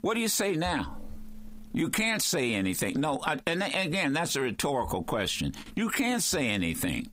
What do you say now? You can't say anything. No, I, and again, that's a rhetorical question. You can't say anything,